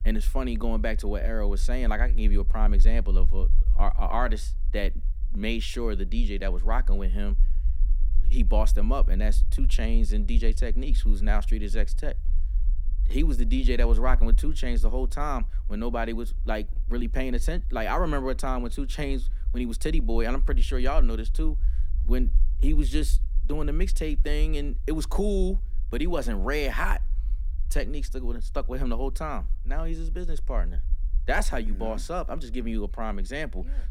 And it's funny going back to what Aero was saying, like I can give you a prime example of a, a, a artist that made sure the DJ that was rocking with him, he bossed him up. And that's Two Chains and DJ Techniques, who's now Street as X Tech. He was the DJ that was rocking with Two Chains the whole time when nobody was like really paying attention. Like I remember a time when Two Chains when he was Titty Boy, and I'm pretty sure y'all know this too. When he was just doing the mixtape thing and it was cool, but he wasn't red hot. Techniques stuck with, stuck with him the whole time. Now he's his business partner. That's how you boss yeah. up. I'm just giving you a prime example. Yeah.